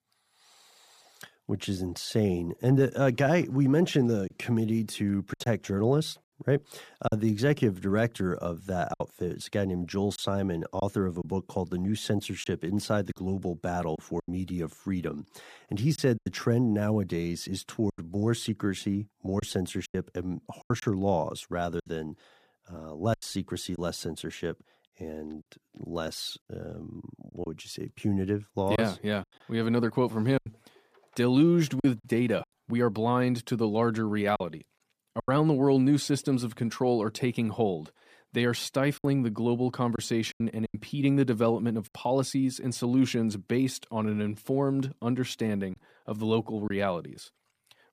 which is insane. And a uh, guy, we mentioned the Committee to Protect Journalists. Right. Uh, the executive director of that outfit is a guy named Joel Simon, author of a book called The New Censorship Inside the Global Battle for Media Freedom. And he said the trend nowadays is toward more secrecy, more censorship, and harsher laws rather than uh, less secrecy, less censorship, and less, um, what would you say, punitive laws? Yeah. Yeah. We have another quote from him Deluged with data, we are blind to the larger reality. Around the world, new systems of control are taking hold. They are stifling the global conversation and impeding the development of policies and solutions based on an informed understanding of the local realities.